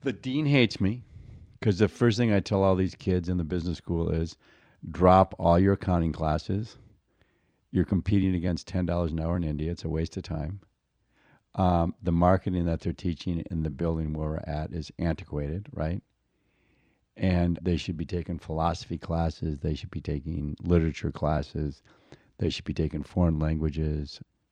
The dean hates me. Because the first thing I tell all these kids in the business school is drop all your accounting classes. You're competing against $10 an hour in India. It's a waste of time. Um, the marketing that they're teaching in the building where we're at is antiquated, right? And they should be taking philosophy classes. They should be taking literature classes. They should be taking foreign languages,